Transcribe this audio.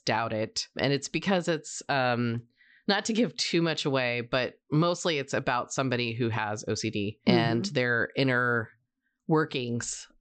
Doubt It. And it's because it's um, not to give too much away, but mostly it's about somebody who has OCD mm-hmm. and their inner workings